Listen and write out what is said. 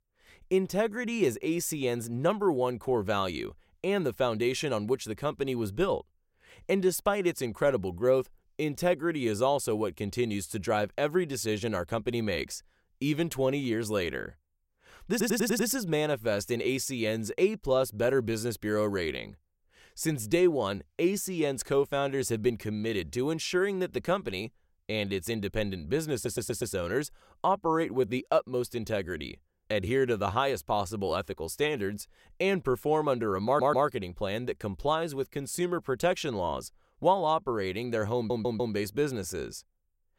Integrity is ACN's number one core value and the foundation on which the company was built. And despite its incredible growth, integrity is also what continues to drive every decision our company makes, even 20 years later. This is manifest in ACN's A-plus Better Business Bureau rating. Since day one, ACN's co-founders have been committed to ensuring that the company, and its independent business owners operate with the utmost integrity, adhere to the highest possible ethical standards, and perform under a marketing plan that complies with consumer protection laws while operating their home based businesses.